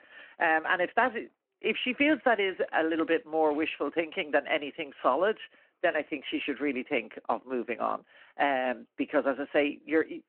um, and if that if she feels that is a little bit more wishful thinking than anything solid then I think she should really think of moving on. Um, because as I say, your